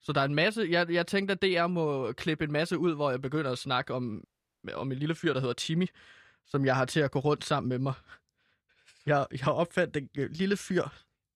Så der er en masse, jeg, jeg tænkte, det er, at DR må klippe en masse ud, hvor jeg begynder at snakke om, om en lille fyr, der hedder Timmy, som jeg har til at gå rundt sammen med mig. Jeg har opfandt en lille fyr,